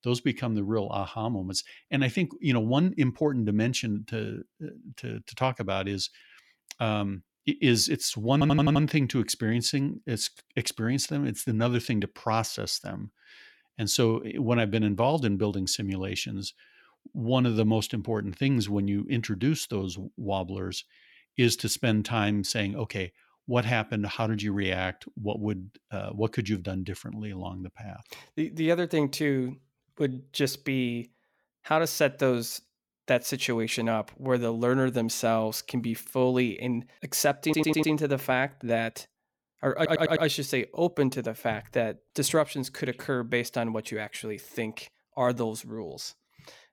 those become the real aha moments. And I think you know one important dimension to to, to talk about is. um, is it's one thing to experiencing it's experience them it's another thing to process them and so when i've been involved in building simulations one of the most important things when you introduce those w- wobblers is to spend time saying okay what happened how did you react what would uh, what could you've done differently along the path the the other thing too would just be how to set those that situation up where the learner themselves can be fully in accepting to the fact that, or I should say, open to the fact that disruptions could occur based on what you actually think are those rules.